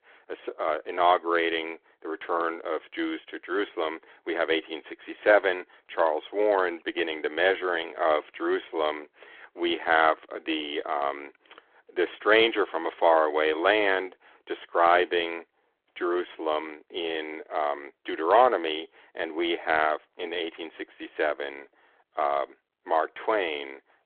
Uh, inaugurating the return of Jews to Jerusalem. We have 1867, Charles Warren beginning the measuring of Jerusalem. We have the, um, the stranger from a faraway land describing Jerusalem in um, Deuteronomy. And we have in 1867, um, Mark Twain,